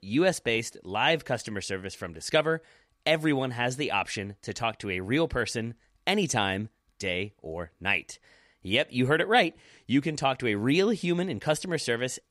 US-based live customer service from Discover, everyone has the option to talk to a real person anytime day or night yep you heard it right you can talk to a real human in customer service